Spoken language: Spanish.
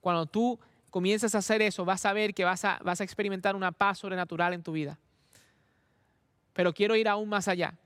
Cuando tú Comienzas a hacer eso, vas a ver que vas a, vas a experimentar una paz sobrenatural en tu vida. Pero quiero ir aún más allá.